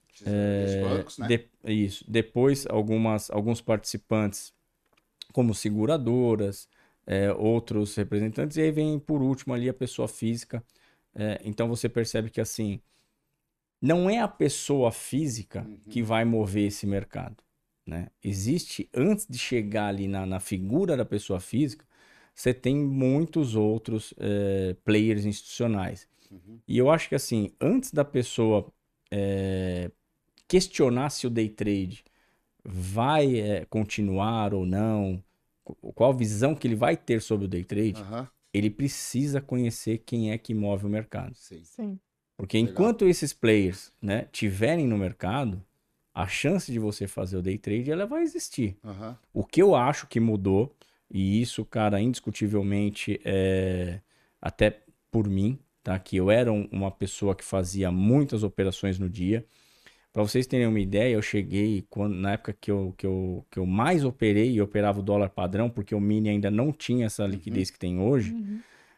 é, tesouros, é, né? de, isso, depois algumas alguns participantes como seguradoras é, outros representantes e aí vem por último ali a pessoa física é, então você percebe que assim não é a pessoa física uhum. que vai mover esse mercado né? existe antes de chegar ali na, na figura da pessoa física você tem muitos outros é, players institucionais uhum. e eu acho que assim antes da pessoa é, questionar se o Day trade vai é, continuar ou não qual visão que ele vai ter sobre o Day trade uhum. ele precisa conhecer quem é que move o mercado Sim. porque Legal. enquanto esses players né, tiverem no mercado, a chance de você fazer o day trade ela vai existir. Uhum. O que eu acho que mudou, e isso, cara, indiscutivelmente é até por mim, tá? Que eu era um, uma pessoa que fazia muitas operações no dia. Para vocês terem uma ideia, eu cheguei, quando, na época que eu, que eu, que eu mais operei, e operava o dólar padrão, porque o Mini ainda não tinha essa liquidez uhum. que tem hoje,